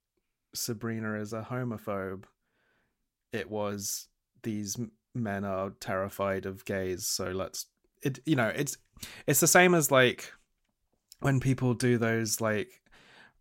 Sabrina is a homophobe. It was these men are terrified of gays so let's it you know it's it's the same as like when people do those like